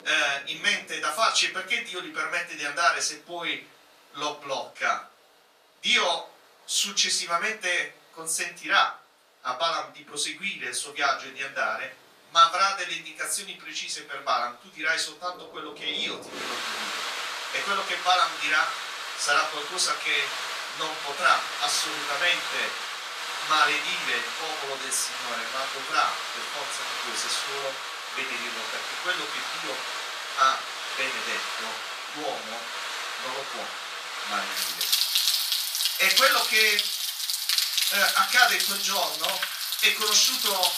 eh, in mente da farci è perché dio gli permette di andare se poi lo blocca, Dio. Successivamente consentirà a Balaam di proseguire il suo viaggio e di andare, ma avrà delle indicazioni precise per Balaam. Tu dirai soltanto quello che io ti dirò di dire e quello che Balaam dirà sarà qualcosa che non potrà assolutamente maledire il popolo del Signore, ma dovrà per forza di cose solo benedirlo perché quello che Dio ha benedetto l'uomo non lo può. Maledire. E quello che eh, accade in quel giorno è conosciuto